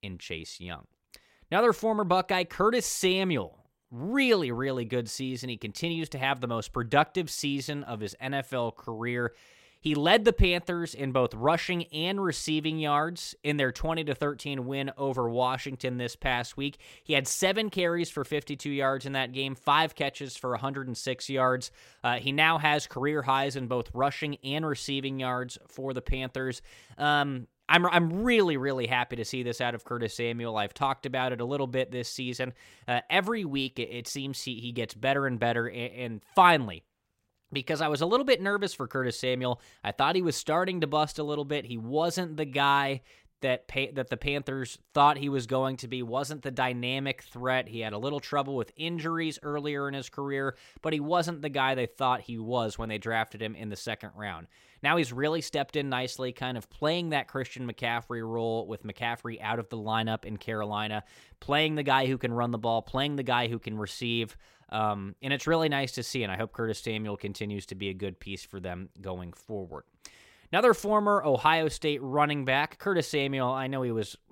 in Chase Young. Another former Buckeye, Curtis Samuel. Really, really good season. He continues to have the most productive season of his NFL career. He led the Panthers in both rushing and receiving yards in their 20 to 13 win over Washington this past week. He had seven carries for 52 yards in that game, five catches for 106 yards. Uh, he now has career highs in both rushing and receiving yards for the Panthers. Um, I'm really, really happy to see this out of Curtis Samuel. I've talked about it a little bit this season. Uh, every week, it seems he gets better and better. And finally, because I was a little bit nervous for Curtis Samuel, I thought he was starting to bust a little bit. He wasn't the guy. That, pay, that the Panthers thought he was going to be wasn't the dynamic threat. He had a little trouble with injuries earlier in his career, but he wasn't the guy they thought he was when they drafted him in the second round. Now he's really stepped in nicely, kind of playing that Christian McCaffrey role with McCaffrey out of the lineup in Carolina, playing the guy who can run the ball, playing the guy who can receive. Um, and it's really nice to see. And I hope Curtis Samuel continues to be a good piece for them going forward. Another former Ohio State running back, Curtis Samuel. I know he was